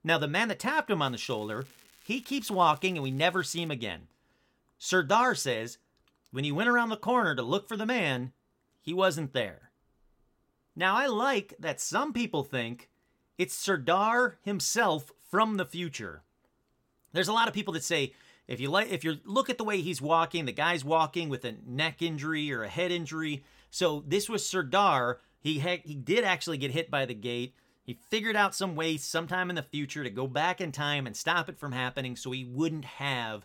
now the man that tapped him on the shoulder he keeps walking and we never see him again sir dar says when he went around the corner to look for the man he wasn't there. Now, I like that some people think it's Sardar himself from the future. There's a lot of people that say if you, like, if you look at the way he's walking, the guy's walking with a neck injury or a head injury. So, this was Sardar. He, he did actually get hit by the gate. He figured out some way sometime in the future to go back in time and stop it from happening so he wouldn't have